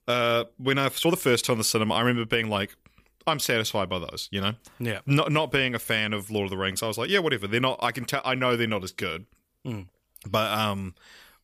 when I saw the first one on the cinema I remember being like I'm satisfied by those, you know? Yeah. Not, not being a fan of Lord of the Rings, I was like, Yeah, whatever. They're not I can t- I know they're not as good. Mm. But um